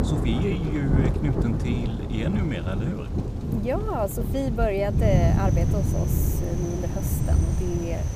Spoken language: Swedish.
Sofie är ju knuten till er mer, eller hur? Ja, Sofie började arbeta hos oss nu under hösten och det